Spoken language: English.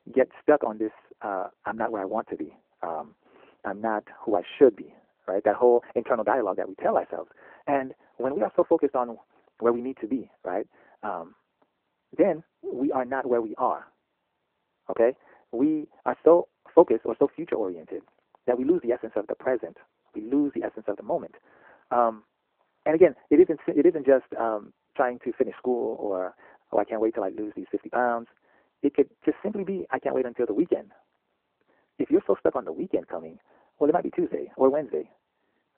get stuck on this uh, I'm not where I want to be. Um, I'm not who I should be, right? That whole internal dialogue that we tell ourselves. And when we are so focused on, where we need to be right um, then we are not where we are okay we are so focused or so future oriented that we lose the essence of the present we lose the essence of the moment um, and again it isn't it isn't just um, trying to finish school or oh i can't wait till i lose these 50 pounds it could just simply be i can't wait until the weekend if you're so stuck on the weekend coming well it might be tuesday or wednesday